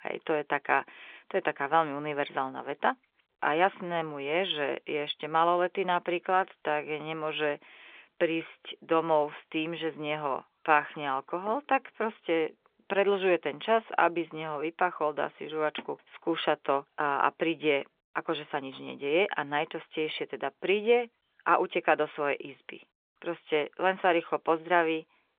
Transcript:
Hej, to je, taká, to je taká veľmi univerzálna veta. A jasné mu je, že je ešte malolety napríklad, tak je nemôže prísť domov s tým, že z neho páchne alkohol, tak proste predlžuje ten čas, aby z neho vypachol, dá si žuvačku, skúša to a, a príde, akože sa nič nedeje a najčastejšie teda príde a uteka do svojej izby. Proste len sa rýchlo pozdraví,